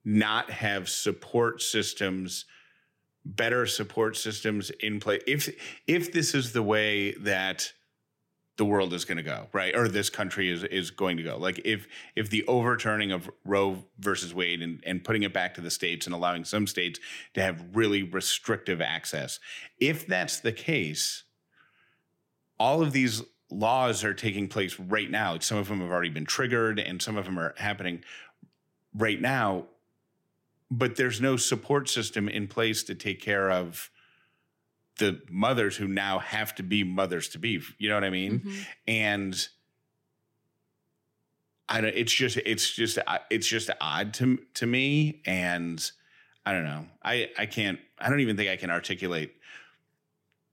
not have support systems. Better support systems in place. If if this is the way that the world is gonna go, right, or this country is is going to go. Like if if the overturning of Roe versus Wade and, and putting it back to the states and allowing some states to have really restrictive access, if that's the case, all of these laws are taking place right now. Some of them have already been triggered, and some of them are happening right now. But there's no support system in place to take care of the mothers who now have to be mothers to be. You know what I mean? Mm-hmm. And I don't. It's just. It's just. It's just odd to to me. And I don't know. I I can't. I don't even think I can articulate